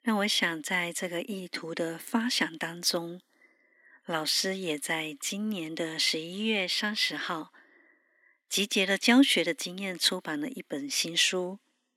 那我想，在这个意图的发想当中，老师也在今年的十一月三十号集结了教学的经验，出版了一本新书